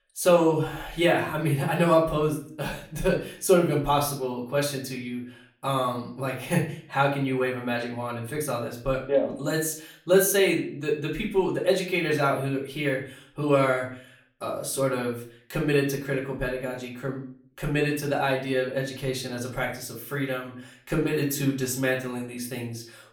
so yeah i mean i know i posed the sort of impossible question to you um like how can you wave a magic wand and fix all this but yeah let's let's say the the people the educators out here who are, here who are uh sort of committed to critical pedagogy cr- committed to the idea of education as a practice of freedom committed to dismantling these things